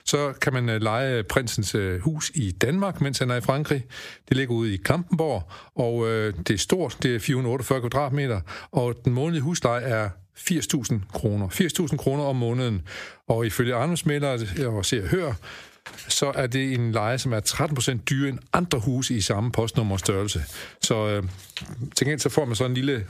så kan man lege prinsens hus i Danmark, mens han er i Frankrig. Det ligger ude i Klampenborg, og det er stort. Det er 448 kvadratmeter, og den månedlige husleje er 80.000 kroner. 80.000 kroner om måneden. Og ifølge Arnum smeller og Se og hører, så er det en leje, som er 13% dyrere end andre huse i samme postnummerstørrelse. størrelse. Så øh, til gengæld så får man sådan en lille